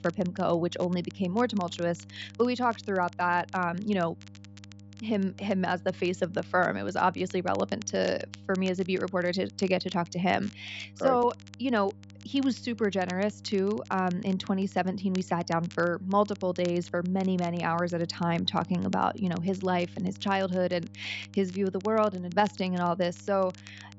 pimco which only became more tumultuous but we talked throughout that um, you know him him as the face of the firm it was obviously relevant to for me as a beat reporter to, to get to talk to him sure. so you know he was super generous too um, in 2017 we sat down for multiple days for many many hours at a time talking about you know his life and his childhood and his view of the world and investing and all this so